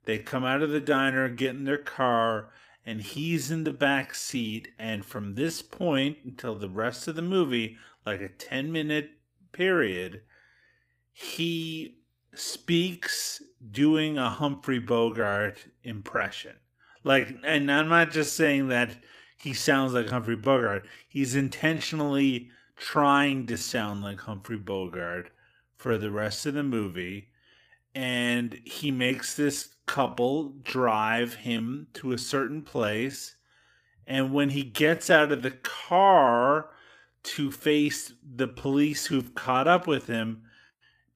They come out of the diner, get in their car, and he's in the back seat, and from this point until the rest of the movie, like a 10 minute Period, he speaks doing a Humphrey Bogart impression. Like, and I'm not just saying that he sounds like Humphrey Bogart. He's intentionally trying to sound like Humphrey Bogart for the rest of the movie. And he makes this couple drive him to a certain place. And when he gets out of the car to face the police who've caught up with him,